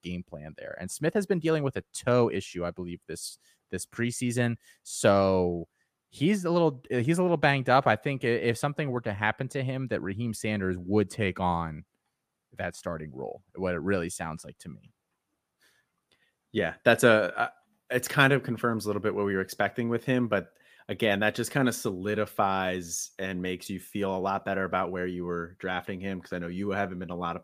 game plan there. And Smith has been dealing with a toe issue, I believe, this this preseason. So he's a little he's a little banged up. I think if something were to happen to him that Raheem Sanders would take on that starting role what it really sounds like to me yeah that's a uh, it's kind of confirms a little bit what we were expecting with him but again that just kind of solidifies and makes you feel a lot better about where you were drafting him because i know you haven't been a lot